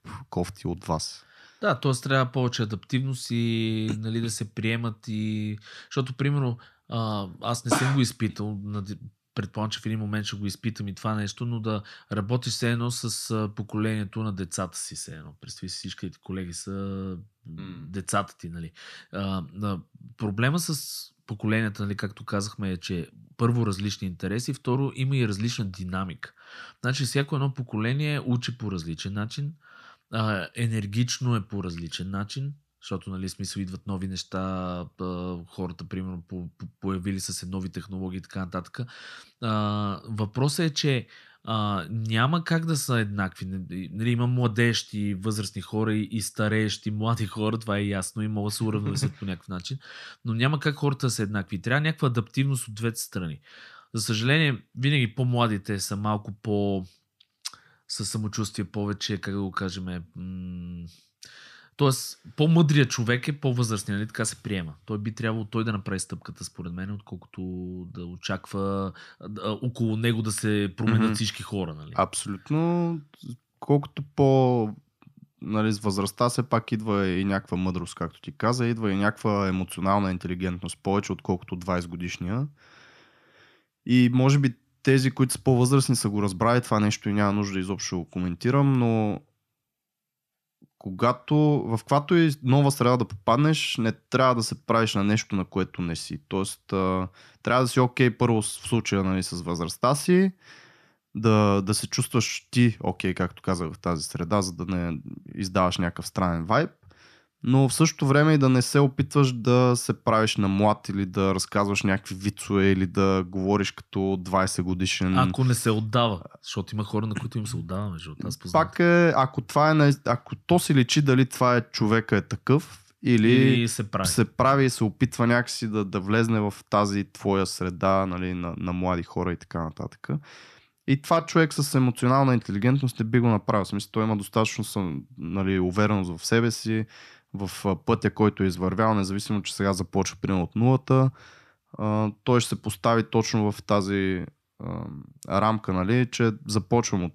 кофти от вас. Да, т.е. трябва повече адаптивност и да се приемат и... Защото, примерно, аз не съм го изпитал, Предполагам, че в един момент ще го изпитам и това нещо, но да работиш все едно с поколението на децата си, си Всичките колеги са mm. децата ти, нали? А, да, проблема с поколенията, нали, както казахме, е, че първо различни интереси, второ, има и различна динамика. Значи, всяко едно поколение учи по различен начин, а, енергично е по различен начин защото нали смисъл идват нови неща, хората примерно появили са се нови технологии и така нататък. А, въпросът е, че а, няма как да са еднакви, нали има младещи, и възрастни хора и стареещи млади хора, това е ясно и могат да се уравновесят по някакъв начин, но няма как хората да са еднакви, трябва някаква адаптивност от двете страни. За съжаление винаги по-младите са малко по-със самочувствие, повече как да го кажем, м- Тоест, по-мъдрият човек е по-възрастният нали? така се приема. Той би трябвало той да направи стъпката, според мен, отколкото да очаква да, около него да се променят mm-hmm. всички хора. Нали? Абсолютно, колкото по-възрастта нали, се пак идва и някаква мъдрост, както ти каза, идва и някаква емоционална интелигентност, повече отколкото 20 годишния. И може би тези, които са по-възрастни, са го разбрали, това нещо и няма нужда изобщо го коментирам, но. Когато в която и нова среда да попаднеш, не трябва да се правиш на нещо, на което не си. Тоест, трябва да си окей okay първо в случая нали, с възрастта си, да, да се чувстваш ти окей, okay, както казах, в тази среда, за да не издаваш някакъв странен вайб но в същото време и да не се опитваш да се правиш на млад или да разказваш някакви вицове или да говориш като 20 годишен. Ако не се отдава, защото има хора, на които им се отдаваме Между тази Пак е, ако, това е, ако то си лечи дали това е човека е такъв или, и се, прави. се прави и се опитва някакси да, да влезне в тази твоя среда нали, на, на, млади хора и така нататък. И това човек с емоционална интелигентност не би го направил. Смисъл, той има достатъчно нали, увереност в себе си, в пътя, който е извървял, независимо, че сега започва примерно от нулата, той ще се постави точно в тази рамка, нали, че започвам от